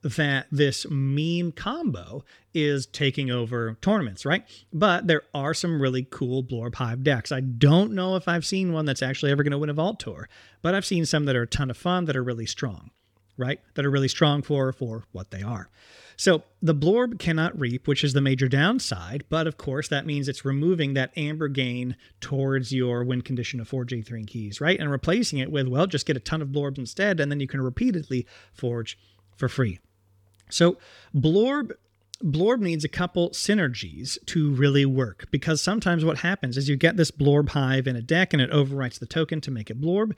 that this meme combo is taking over tournaments, right? But there are some really cool Blor Hive decks. I don't know if I've seen one that's actually ever going to win a vault tour, but I've seen some that are a ton of fun that are really strong right that are really strong for for what they are. So the blorb cannot reap which is the major downside but of course that means it's removing that amber gain towards your wind condition of forge 3 keys right and replacing it with well just get a ton of blorbs instead and then you can repeatedly forge for free. So blorb Blorb needs a couple synergies to really work because sometimes what happens is you get this Blorb hive in a deck and it overwrites the token to make it Blorb,